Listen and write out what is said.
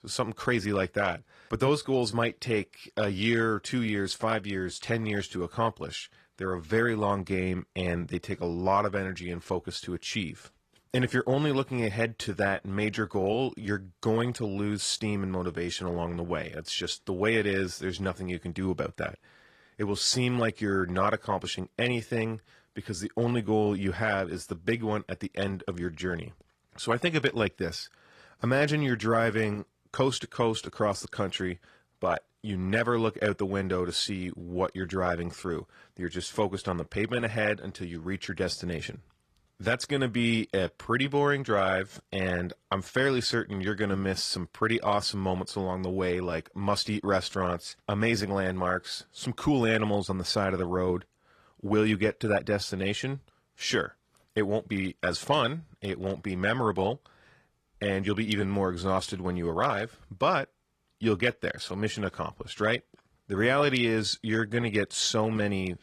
something crazy like that. But those goals might take a year, two years, five years, 10 years to accomplish. They're a very long game and they take a lot of energy and focus to achieve. And if you're only looking ahead to that major goal, you're going to lose steam and motivation along the way. It's just the way it is. There's nothing you can do about that. It will seem like you're not accomplishing anything because the only goal you have is the big one at the end of your journey. So I think of it like this Imagine you're driving coast to coast across the country, but you never look out the window to see what you're driving through. You're just focused on the pavement ahead until you reach your destination. That's going to be a pretty boring drive, and I'm fairly certain you're going to miss some pretty awesome moments along the way, like must eat restaurants, amazing landmarks, some cool animals on the side of the road. Will you get to that destination? Sure. It won't be as fun, it won't be memorable, and you'll be even more exhausted when you arrive, but you'll get there. So, mission accomplished, right? The reality is, you're going to get so many